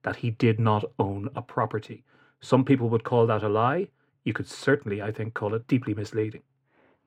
that he did not own a property. Some people would call that a lie. You could certainly, I think, call it deeply misleading.